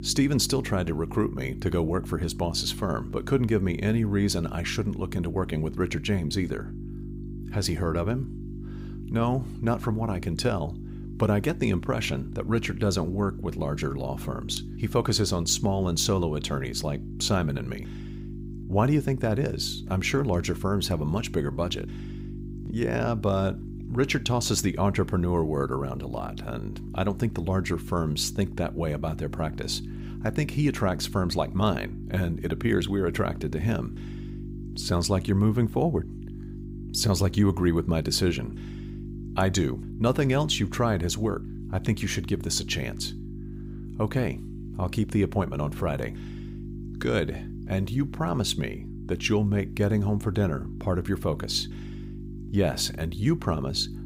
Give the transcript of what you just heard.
Stephen still tried to recruit me to go work for his boss's firm, but couldn't give me any reason I shouldn't look into working with Richard James either. Has he heard of him? No, not from what I can tell. But I get the impression that Richard doesn't work with larger law firms. He focuses on small and solo attorneys like Simon and me. Why do you think that is? I'm sure larger firms have a much bigger budget. Yeah, but Richard tosses the entrepreneur word around a lot, and I don't think the larger firms think that way about their practice. I think he attracts firms like mine, and it appears we're attracted to him. Sounds like you're moving forward. Sounds like you agree with my decision. I do. Nothing else you've tried has worked. I think you should give this a chance. Okay. I'll keep the appointment on Friday. Good. And you promise me that you'll make getting home for dinner part of your focus. Yes, and you promise